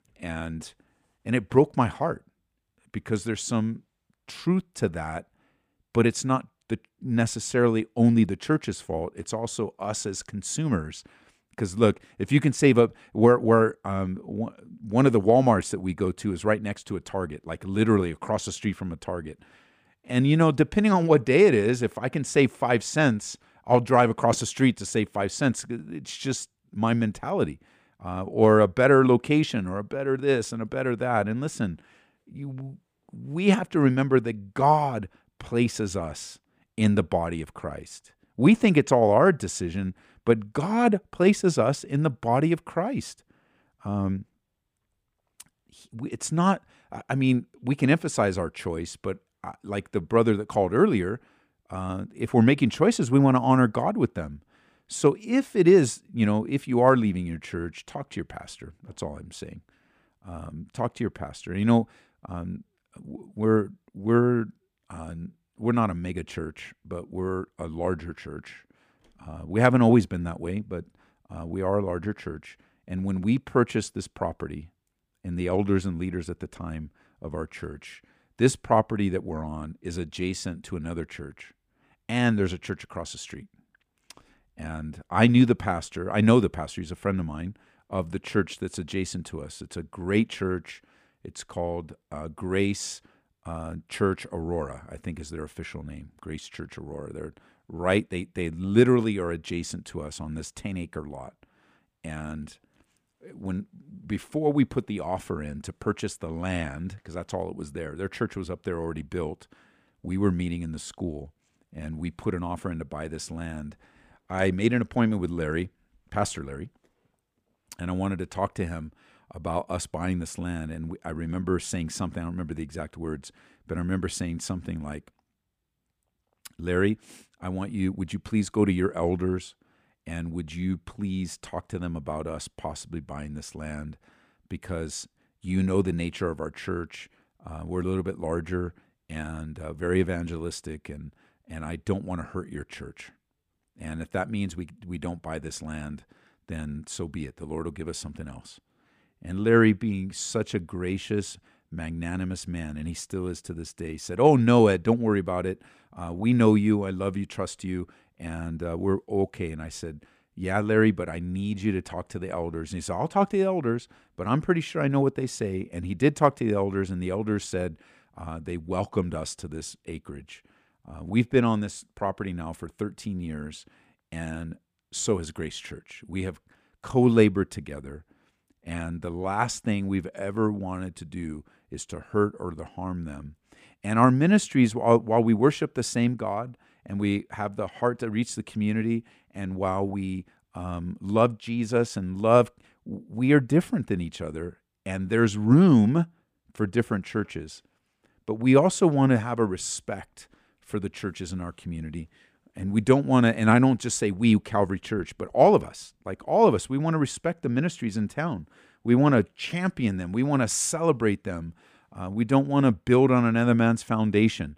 and and it broke my heart because there's some truth to that, but it's not the necessarily only the church's fault. It's also us as consumers because look, if you can save up where we're, um, one of the Walmarts that we go to is right next to a target, like literally across the street from a target. And you know depending on what day it is, if I can save five cents, I'll drive across the street to save five cents. It's just my mentality, uh, or a better location, or a better this, and a better that. And listen, you, we have to remember that God places us in the body of Christ. We think it's all our decision, but God places us in the body of Christ. Um, it's not, I mean, we can emphasize our choice, but like the brother that called earlier, uh, if we're making choices, we want to honor God with them. So if it is, you know, if you are leaving your church, talk to your pastor. That's all I'm saying. Um, talk to your pastor. You know, um, we're, we're, uh, we're not a mega church, but we're a larger church. Uh, we haven't always been that way, but uh, we are a larger church. And when we purchased this property and the elders and leaders at the time of our church, this property that we're on is adjacent to another church. And there's a church across the street, and I knew the pastor. I know the pastor. He's a friend of mine of the church that's adjacent to us. It's a great church. It's called uh, Grace uh, Church Aurora, I think, is their official name. Grace Church Aurora. They're right. They they literally are adjacent to us on this ten acre lot. And when before we put the offer in to purchase the land, because that's all it that was there, their church was up there already built. We were meeting in the school. And we put an offer in to buy this land. I made an appointment with Larry, Pastor Larry, and I wanted to talk to him about us buying this land. And I remember saying something—I don't remember the exact words—but I remember saying something like, "Larry, I want you. Would you please go to your elders, and would you please talk to them about us possibly buying this land? Because you know the nature of our Uh, church—we're a little bit larger and uh, very evangelistic—and and I don't want to hurt your church. And if that means we, we don't buy this land, then so be it. The Lord will give us something else. And Larry, being such a gracious, magnanimous man, and he still is to this day, said, Oh, no, Ed, don't worry about it. Uh, we know you. I love you, trust you, and uh, we're okay. And I said, Yeah, Larry, but I need you to talk to the elders. And he said, I'll talk to the elders, but I'm pretty sure I know what they say. And he did talk to the elders, and the elders said uh, they welcomed us to this acreage. Uh, we've been on this property now for 13 years, and so has Grace Church. We have co-labored together, and the last thing we've ever wanted to do is to hurt or to harm them. And our ministries, while, while we worship the same God and we have the heart to reach the community, and while we um, love Jesus and love, we are different than each other, and there's room for different churches. But we also want to have a respect. For the churches in our community, and we don't want to. And I don't just say we, Calvary Church, but all of us. Like all of us, we want to respect the ministries in town. We want to champion them. We want to celebrate them. Uh, We don't want to build on another man's foundation.